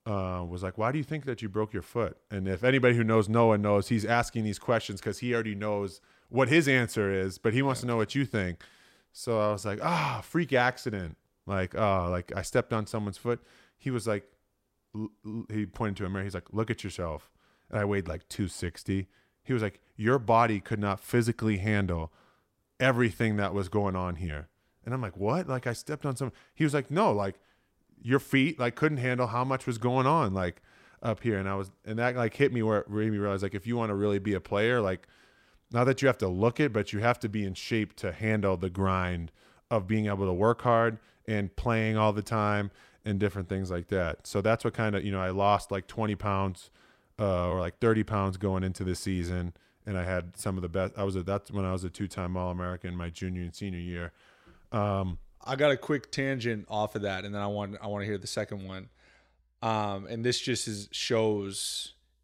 was like why do you think that you broke your foot and if anybody who knows noah knows he's asking these questions because he already knows what his answer is but he wants yeah. to know what you think so i was like ah oh, freak accident like, uh, like i stepped on someone's foot he was like he pointed to a mirror he's like look at yourself and i weighed like 260 he was like your body could not physically handle everything that was going on here and I'm like, what? Like I stepped on some he was like, no, like your feet like couldn't handle how much was going on, like up here. And I was and that like hit me where it made me realize like if you want to really be a player, like not that you have to look it, but you have to be in shape to handle the grind of being able to work hard and playing all the time and different things like that. So that's what kind of you know, I lost like twenty pounds uh or like thirty pounds going into the season and I had some of the best I was a, that's when I was a two time All American my junior and senior year. Um, I got a quick tangent off of that, and then I want I want to hear the second one. Um, and this just is, shows